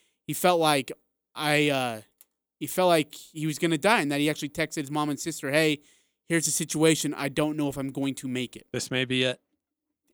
He felt like I, uh, he felt like he was going to die, and that he actually texted his mom and sister, "Hey, here's the situation. I don't know if I'm going to make it." This may be it.